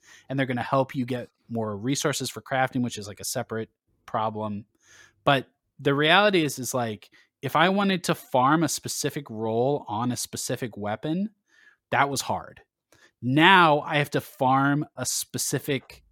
and they're going to help you get more resources for crafting which is like a separate problem. But the reality is is like if i wanted to farm a specific role on a specific weapon, that was hard. Now i have to farm a specific